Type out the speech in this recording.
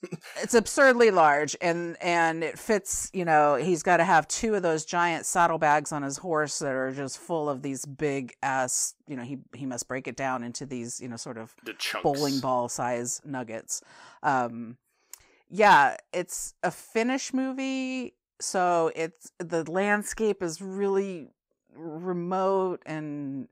it's absurdly large and and it fits, you know, he's got to have two of those giant saddlebags on his horse that are just full of these big ass, you know, he, he must break it down into these, you know, sort of the bowling ball size nuggets. Um yeah, it's a Finnish movie, so it's the landscape is really remote and